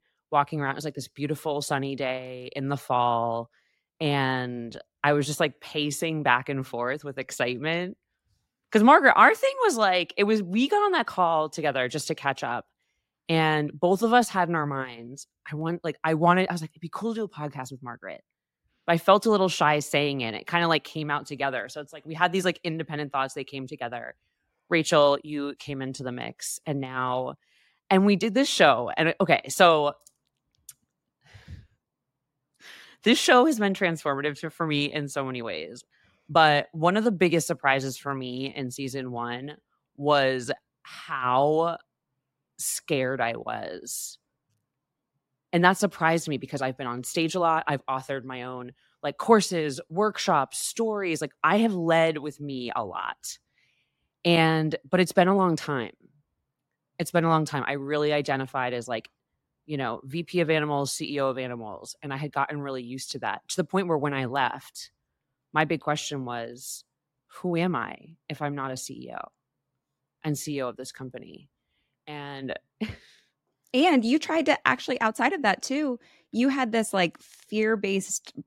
walking around it was like this beautiful sunny day in the fall and i was just like pacing back and forth with excitement because, Margaret, our thing was like, it was, we got on that call together just to catch up. And both of us had in our minds, I want, like, I wanted, I was like, it'd be cool to do a podcast with Margaret. But I felt a little shy saying it. It kind of like came out together. So it's like, we had these like independent thoughts, they came together. Rachel, you came into the mix. And now, and we did this show. And okay. So this show has been transformative for me in so many ways but one of the biggest surprises for me in season 1 was how scared i was and that surprised me because i've been on stage a lot i've authored my own like courses workshops stories like i have led with me a lot and but it's been a long time it's been a long time i really identified as like you know vp of animals ceo of animals and i had gotten really used to that to the point where when i left my big question was who am i if i'm not a ceo and ceo of this company and and you tried to actually outside of that too you had this like fear based